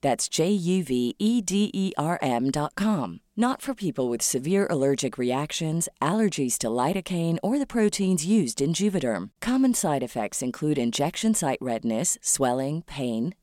That's j u v e d e r m.com. Not for people with severe allergic reactions, allergies to lidocaine or the proteins used in Juvederm. Common side effects include injection site redness, swelling, pain,